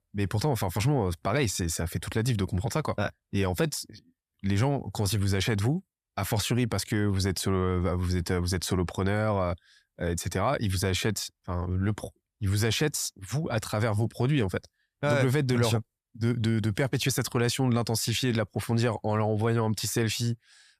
mais pourtant enfin franchement pareil c'est ça fait toute la dive de comprendre ça quoi ouais. et en fait les gens quand ils vous achètent, vous à fortiori parce que vous êtes sur vous êtes vous êtes solopreneur euh, etc., ils vous achètent enfin le pro, ils vous achètent vous à travers vos produits en fait ouais, donc ouais. le fait de, le leur, de de de perpétuer cette relation de l'intensifier de l'approfondir en leur envoyant un petit selfie